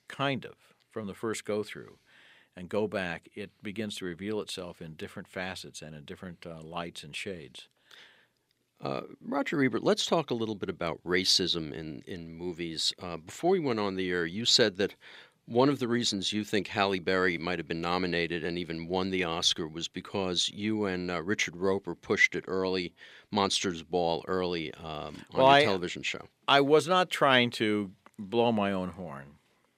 kind of from the first go through. And go back, it begins to reveal itself in different facets and in different uh, lights and shades. Uh, Roger ebert let's talk a little bit about racism in in movies. Uh, before we went on the air, you said that one of the reasons you think Halle Berry might have been nominated and even won the Oscar was because you and uh, Richard Roper pushed it early, Monster's Ball, early um, on well, the I, television show. I was not trying to blow my own horn.